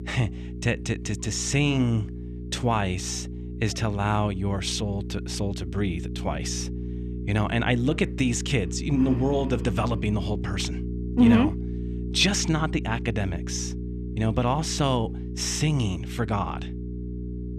to, to, to, to sing twice is to allow your soul to, soul to breathe twice. You know, and I look at these kids in the world of developing the whole person, you mm-hmm. know just not the academics you know but also singing for god